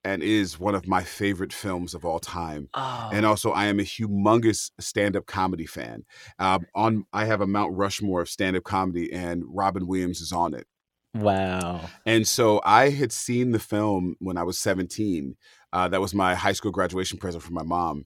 And is one of my favorite films of all time. Oh. And also I am a humongous stand-up comedy fan. Uh, on, I have a Mount Rushmore of stand-up comedy, and Robin Williams is on it. Wow. And so I had seen the film when I was 17. Uh, that was my high school graduation present for my mom.